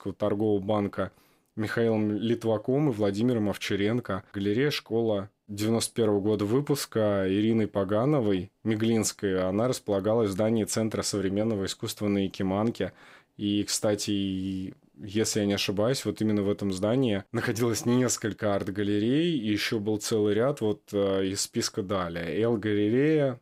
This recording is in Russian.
торгового банка Михаилом Литваком и Владимиром Овчаренко. Галерея школа 91 года выпуска Ирины Пагановой, Меглинская, Она располагалась в здании Центра современного искусства на Якиманке. И, кстати, если я не ошибаюсь, вот именно в этом здании находилось не несколько арт-галерей, еще был целый ряд вот из списка далее. Эл-галерея,